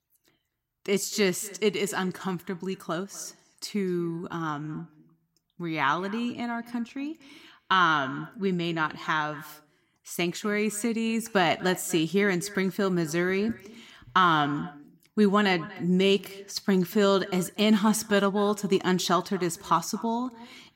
it's just, it is uncomfortably close to um, reality in our country. Um, we may not have. Sanctuary cities, but let's see here in Springfield, Missouri. Um, we want to make Springfield as inhospitable to the unsheltered as possible.